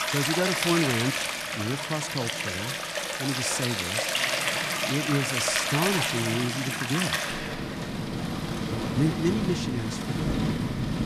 so if you go to foreign lands, you live cross-culturally, let me just say this. it is astonishingly easy to forget. many missionaries forget.